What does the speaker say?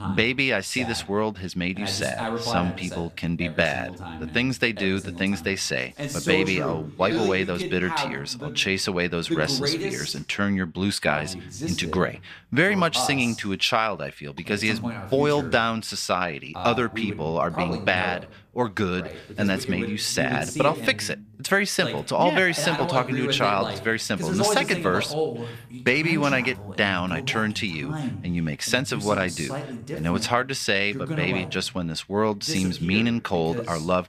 Baby, I see this world has made you sad. Some people can be bad the things they do the things they say but baby i'll wipe away those bitter tears i'll chase away those restless fears and turn your blue skies into gray very much singing to a child i feel because he has boiled down society other people are being bad or good and that's made you sad but i'll fix it it's very simple it's all yeah. very simple talking to a child it's very simple in the second verse baby when i get down i turn to you and you make sense of what i do I know it's hard to say, but baby, just when this world seems mean and cold, our love